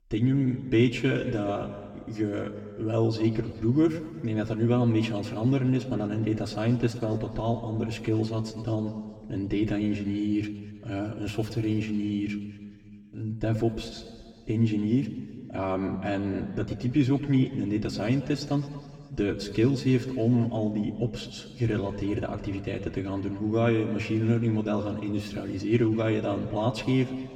ding een beetje dat je wel zeker vroeger. Ik denk dat dat nu wel een beetje aan het veranderen is. Maar dat een data scientist wel totaal andere skills had dan een data engineer, een software engineer, een DevOps ingenieur um, en dat die typisch ook niet een data scientist dan de skills heeft om al die ops gerelateerde activiteiten te gaan doen. Hoe ga je, je machine learning model gaan industrialiseren? Hoe ga je dat een plaats geven